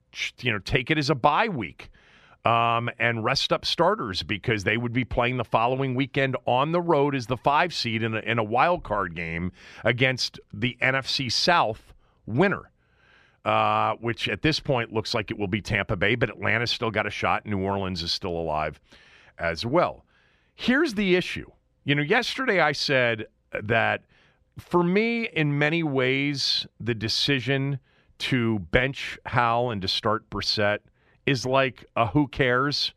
you know take it as a bye week um, and rest up starters because they would be playing the following weekend on the road as the five seed in a, in a wild card game against the nfc south winner uh, which at this point looks like it will be Tampa Bay, but Atlanta still got a shot. New Orleans is still alive, as well. Here is the issue. You know, yesterday I said that for me, in many ways, the decision to bench Hal and to start Brissett is like a who cares